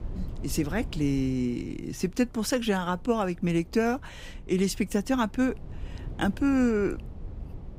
Et c'est vrai que les... c'est peut-être pour ça que j'ai un rapport avec mes lecteurs et les spectateurs un peu un peu